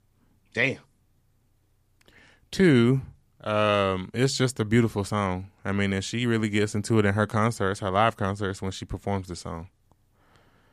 Damn. Two um, it's just a beautiful song. I mean, and she really gets into it in her concerts, her live concerts, when she performs the song.